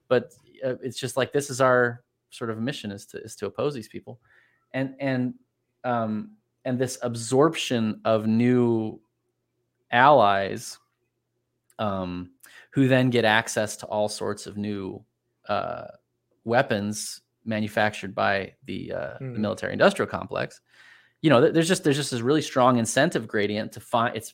But uh, it's just like this is our sort of a mission is to is to oppose these people and and um and this absorption of new allies um who then get access to all sorts of new uh weapons manufactured by the uh mm. military industrial complex you know there's just there's just this really strong incentive gradient to find it's